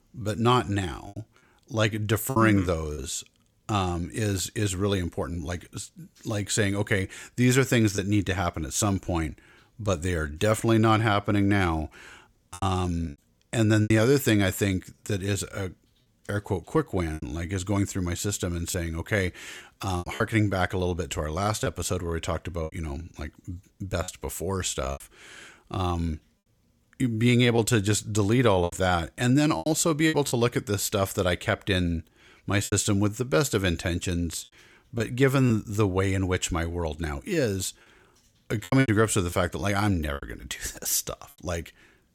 but not now like deferring those um, is is really important like like saying okay these are things that need to happen at some point but they are definitely not happening now um and then the other thing i think that is a Air quote quick win, like is going through my system and saying, okay, um, harkening back a little bit to our last episode where we talked about, you know, like best before stuff, um, being able to just delete all of that and then also be able to look at this stuff that I kept in my system with the best of intentions. But given the way in which my world now is, coming to grips with the fact that, like, I'm never going to do this stuff. Like,